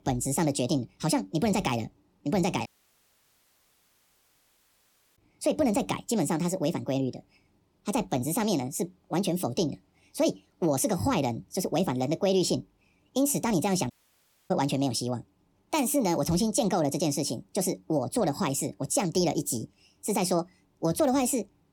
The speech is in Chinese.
本质上的决定，好像你不能再改了，你不能再改了，所以不能再改。基本上它是违反规律的，它在本质上面呢是完全否定的，所以。我是个坏人，就是违反人的规律性，因此，当你这样想的会完全没有希望。但是呢，我重新建构了这件事情，就是我做的坏事，我降低了一级，是在说我做的坏事